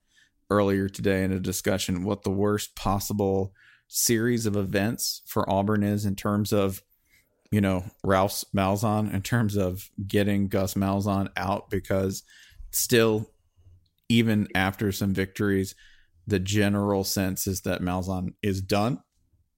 earlier today in a discussion what the worst possible series of events for Auburn is in terms of, you know, Ralph Malzon, in terms of getting Gus Malzon out, because still, even after some victories, the general sense is that Malzon is done